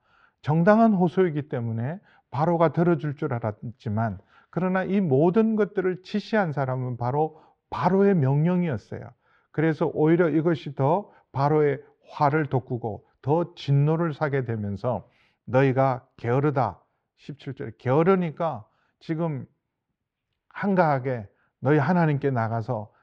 정당한 호소이기 때문에 바로가 들어줄 줄 알았지만, 그러나 이 모든 것들을 지시한 사람은 바로 바로의 명령이었어요. 그래서 오히려 이것이 더 바로의 화를 돋구고, 더 진노를 사게 되면서 너희가 게으르다. 17절에 겨르니까 지금 한가하게 너희 하나님께 나가서